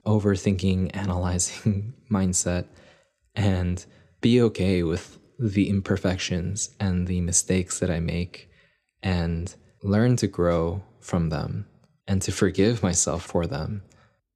overthinking, analyzing mindset and be okay with the imperfections and the mistakes that i make and learn to grow from them and to forgive myself for them.